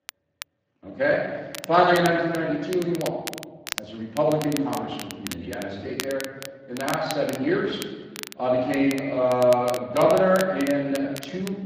Okay. Finally, in 1992, he won as a Republican congressman from Indiana. Stayed there in the House seven years, Uh, became uh, governor in